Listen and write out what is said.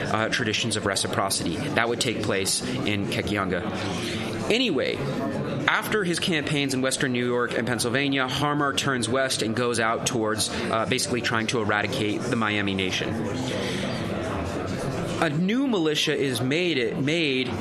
traditions of reciprocity that would take place in Kekeanga. Anyway. After his campaigns in Western New York and Pennsylvania, Harmar turns west and goes out towards, uh, basically trying to eradicate the Miami Nation. A new militia is made it, made